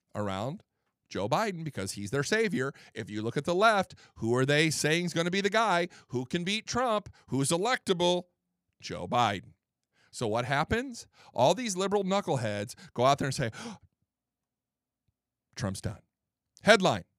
around Joe Biden because he's their savior. If you look at the left, who are they saying is going to be the guy who can beat Trump? Who's electable? Joe Biden. So what happens? All these liberal knuckleheads go out there and say, oh, Trump's done. Headline